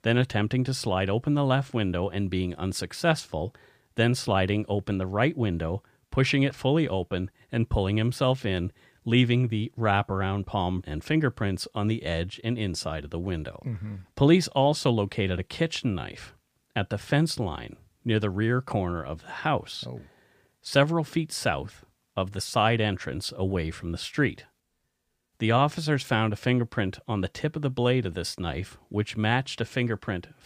then attempting to slide open the left window and being unsuccessful, then sliding open the right window, pushing it fully open, and pulling himself in. Leaving the wraparound palm and fingerprints on the edge and inside of the window. Mm-hmm. Police also located a kitchen knife at the fence line near the rear corner of the house, oh. several feet south of the side entrance away from the street. The officers found a fingerprint on the tip of the blade of this knife, which matched a fingerprint